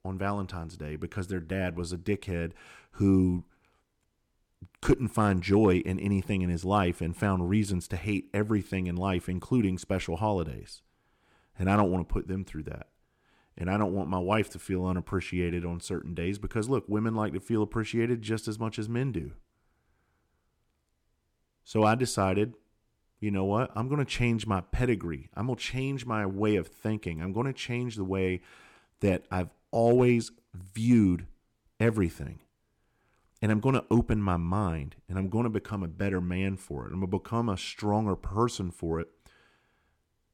on Valentine's Day because their dad was a dickhead who couldn't find joy in anything in his life and found reasons to hate everything in life including special holidays. And I don't want to put them through that. And I don't want my wife to feel unappreciated on certain days because look, women like to feel appreciated just as much as men do. So I decided you know what? I'm going to change my pedigree. I'm going to change my way of thinking. I'm going to change the way that I've always viewed everything. And I'm going to open my mind and I'm going to become a better man for it. I'm going to become a stronger person for it